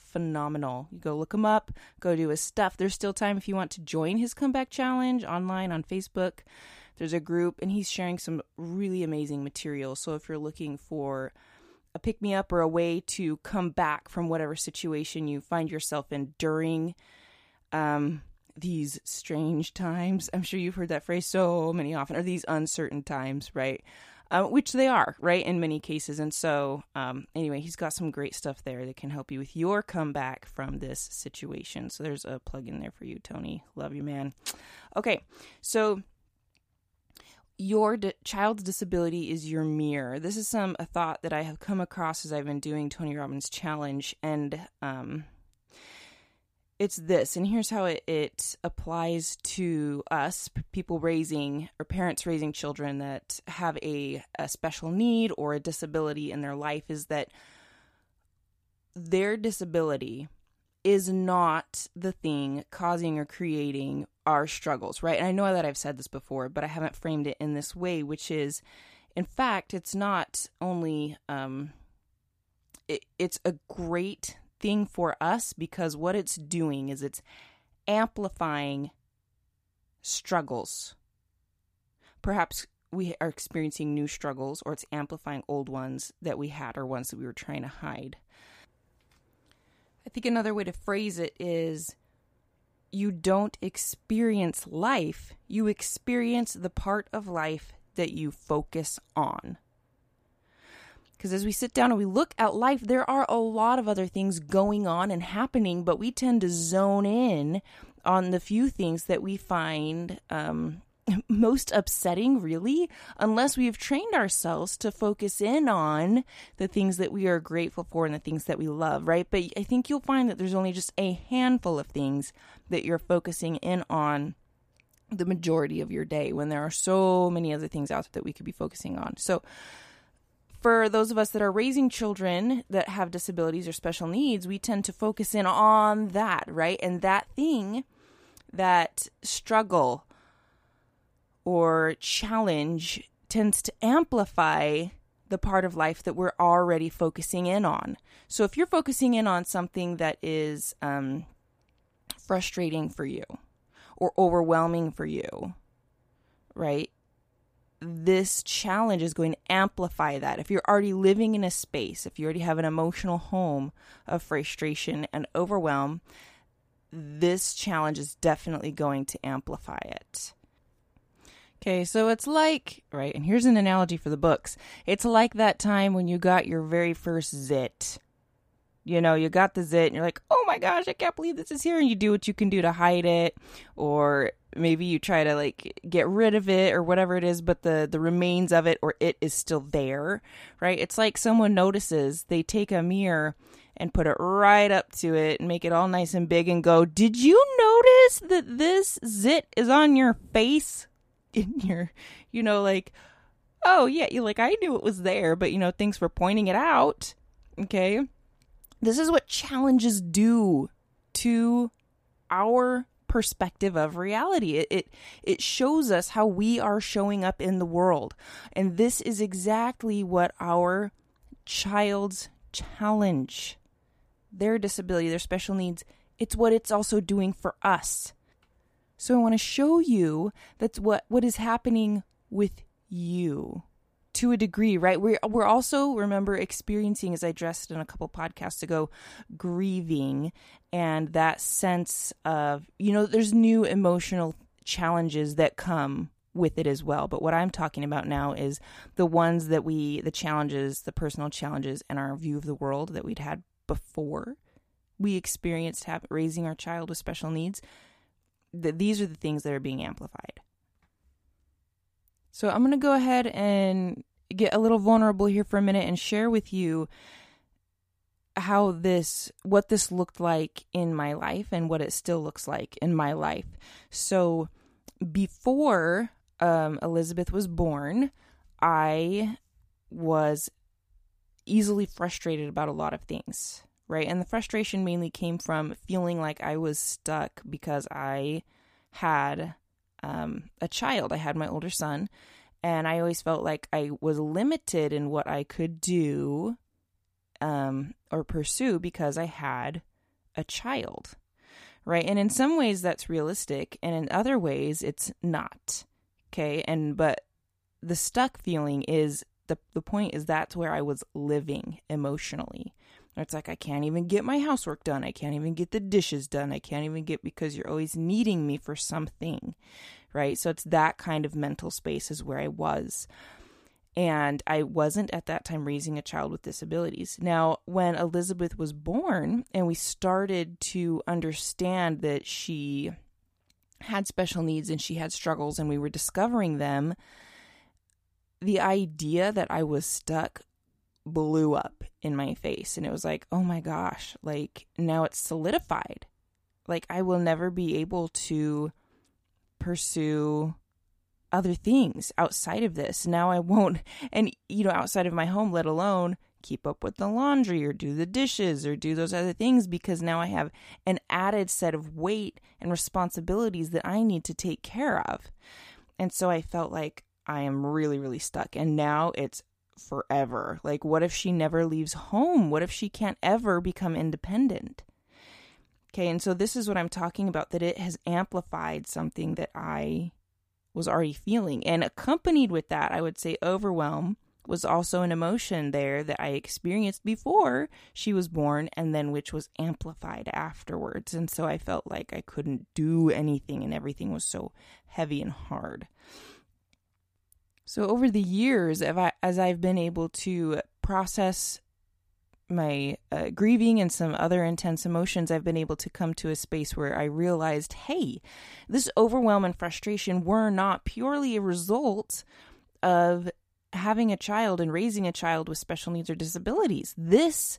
phenomenal. You go look him up, go do his stuff. There's still time if you want to join his comeback challenge online on Facebook. There's a group, and he's sharing some really amazing material. So if you're looking for a pick me up or a way to come back from whatever situation you find yourself in during um, these strange times, I'm sure you've heard that phrase so many often. Are these uncertain times, right? Uh, which they are right in many cases and so um, anyway he's got some great stuff there that can help you with your comeback from this situation so there's a plug in there for you tony love you man okay so your d- child's disability is your mirror this is some a thought that i have come across as i've been doing tony robbins challenge and um it's this and here's how it, it applies to us people raising or parents raising children that have a, a special need or a disability in their life is that their disability is not the thing causing or creating our struggles right and i know that i've said this before but i haven't framed it in this way which is in fact it's not only um, it, it's a great Thing for us because what it's doing is it's amplifying struggles. Perhaps we are experiencing new struggles or it's amplifying old ones that we had or ones that we were trying to hide. I think another way to phrase it is you don't experience life, you experience the part of life that you focus on. Because as we sit down and we look at life, there are a lot of other things going on and happening, but we tend to zone in on the few things that we find um, most upsetting, really. Unless we have trained ourselves to focus in on the things that we are grateful for and the things that we love, right? But I think you'll find that there's only just a handful of things that you're focusing in on the majority of your day, when there are so many other things out that we could be focusing on. So. For those of us that are raising children that have disabilities or special needs, we tend to focus in on that, right? And that thing, that struggle or challenge, tends to amplify the part of life that we're already focusing in on. So if you're focusing in on something that is um, frustrating for you or overwhelming for you, right? This challenge is going to amplify that. If you're already living in a space, if you already have an emotional home of frustration and overwhelm, this challenge is definitely going to amplify it. Okay, so it's like, right, and here's an analogy for the books it's like that time when you got your very first zit. You know, you got the zit and you're like, oh my gosh, I can't believe this is here. And you do what you can do to hide it or maybe you try to like get rid of it or whatever it is but the the remains of it or it is still there right it's like someone notices they take a mirror and put it right up to it and make it all nice and big and go did you notice that this zit is on your face in your you know like oh yeah you like i knew it was there but you know thanks for pointing it out okay this is what challenges do to our perspective of reality it, it it shows us how we are showing up in the world and this is exactly what our child's challenge their disability their special needs it's what it's also doing for us so i want to show you that's what what is happening with you to a degree, right? We're, we're also remember experiencing, as I dressed in a couple podcasts ago, grieving and that sense of, you know, there's new emotional challenges that come with it as well. But what I'm talking about now is the ones that we, the challenges, the personal challenges, and our view of the world that we'd had before we experienced have, raising our child with special needs. That these are the things that are being amplified. So I'm going to go ahead and get a little vulnerable here for a minute and share with you how this what this looked like in my life and what it still looks like in my life so before um, elizabeth was born i was easily frustrated about a lot of things right and the frustration mainly came from feeling like i was stuck because i had um, a child i had my older son and i always felt like i was limited in what i could do um, or pursue because i had a child right and in some ways that's realistic and in other ways it's not okay and but the stuck feeling is the, the point is that's where i was living emotionally it's like, I can't even get my housework done. I can't even get the dishes done. I can't even get because you're always needing me for something. Right. So it's that kind of mental space is where I was. And I wasn't at that time raising a child with disabilities. Now, when Elizabeth was born and we started to understand that she had special needs and she had struggles and we were discovering them, the idea that I was stuck. Blew up in my face, and it was like, Oh my gosh, like now it's solidified. Like, I will never be able to pursue other things outside of this. Now I won't, and you know, outside of my home, let alone keep up with the laundry or do the dishes or do those other things, because now I have an added set of weight and responsibilities that I need to take care of. And so I felt like I am really, really stuck, and now it's. Forever, like, what if she never leaves home? What if she can't ever become independent? Okay, and so this is what I'm talking about that it has amplified something that I was already feeling. And accompanied with that, I would say overwhelm was also an emotion there that I experienced before she was born, and then which was amplified afterwards. And so I felt like I couldn't do anything, and everything was so heavy and hard. So, over the years, as I've been able to process my uh, grieving and some other intense emotions, I've been able to come to a space where I realized hey, this overwhelm and frustration were not purely a result of having a child and raising a child with special needs or disabilities. This